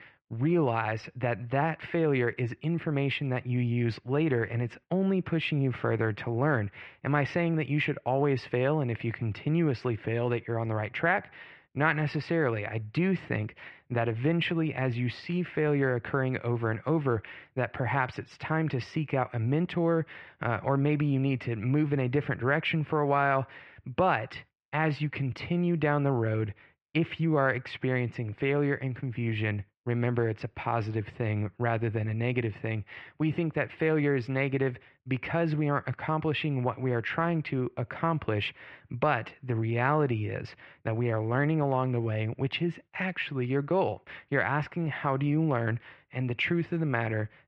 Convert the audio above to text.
realize that that failure is information that you use later and it's only pushing you further to learn am I saying that you should always fail and if you continuously fail that you're on the right track not necessarily. I do think that eventually, as you see failure occurring over and over, that perhaps it's time to seek out a mentor, uh, or maybe you need to move in a different direction for a while. But as you continue down the road, if you are experiencing failure and confusion, Remember, it's a positive thing rather than a negative thing. We think that failure is negative because we aren't accomplishing what we are trying to accomplish. But the reality is that we are learning along the way, which is actually your goal. You're asking, How do you learn? And the truth of the matter